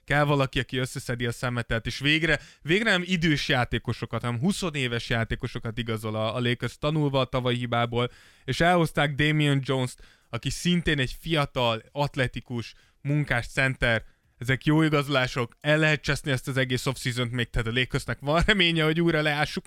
kell valaki, aki összeszedi a szemetet, és végre, végre nem idős játékosokat, hanem 20 éves játékosokat igazol a, a tanulva a tavaly hibából, és elhozták Damian Jones-t, aki szintén egy fiatal, atletikus, munkás center, ezek jó igazolások, el lehet cseszni ezt az egész off season még, tehát a légköznek van reménye, hogy újra